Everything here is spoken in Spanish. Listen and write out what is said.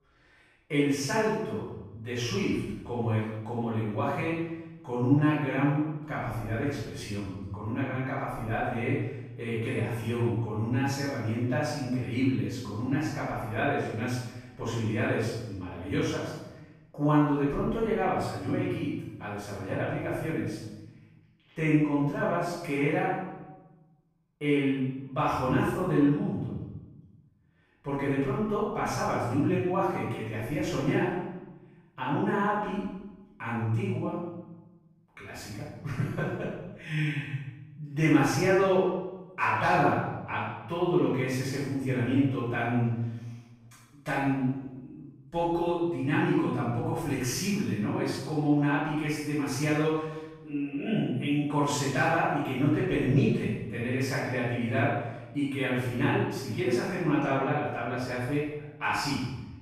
el salto de Swift como, er, como lenguaje con una gran capacidad de expresión, con una gran capacidad de eh, creación, con unas herramientas increíbles, con unas capacidades y unas posibilidades maravillosas, cuando de pronto llegabas a UIKit a desarrollar aplicaciones, te encontrabas que era el bajonazo del mundo. Porque de pronto pasabas de un lenguaje que te hacía soñar a una API antigua, clásica, demasiado atada a todo lo que es ese funcionamiento tan, tan poco dinámico, tan poco flexible, ¿no? Es como una API que es demasiado mm, encorsetada y que no te permite tener esa creatividad. Y que al final, si quieres hacer una tabla, la tabla se hace así.